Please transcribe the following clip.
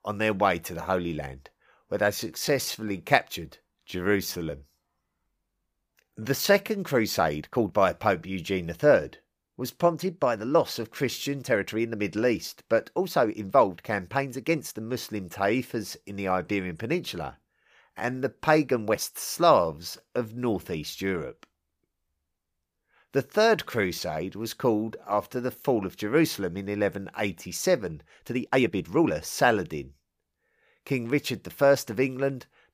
on their way to the Holy Land, where they successfully captured Jerusalem. The Second Crusade, called by Pope Eugene III, was prompted by the loss of Christian territory in the Middle East but also involved campaigns against the Muslim Taifas in the Iberian Peninsula and the pagan West Slavs of Northeast Europe. The Third Crusade was called after the fall of Jerusalem in 1187 to the Ayyubid ruler Saladin. King Richard I of England.